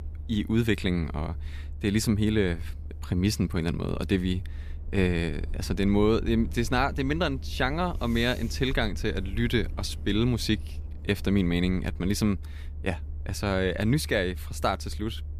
i udviklingen, og det er ligesom hele præmissen på en eller anden måde, og det vi, Øh, altså det er en måde det er snar- det er mindre en genre og mere en tilgang til at lytte og spille musik efter min mening at man ligesom ja, altså, er nysgerrig fra start til slut